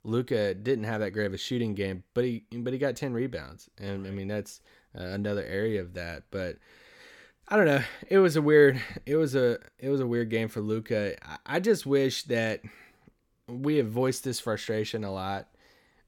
Luca didn't have that great of a shooting game, but he but he got ten rebounds. And right. I mean that's uh, another area of that. But I don't know. It was a weird it was a it was a weird game for Luca. I, I just wish that we have voiced this frustration a lot.